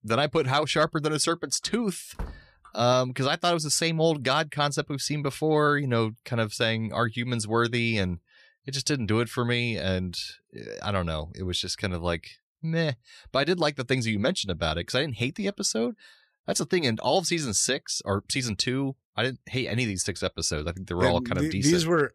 then I put How sharper than a serpent's tooth, um, because I thought it was the same old God concept we've seen before. You know, kind of saying are humans worthy and it just didn't do it for me and uh, i don't know it was just kind of like meh. but i did like the things that you mentioned about it because i didn't hate the episode that's the thing and all of season six or season two i didn't hate any of these six episodes i think they were and all kind th- of decent these were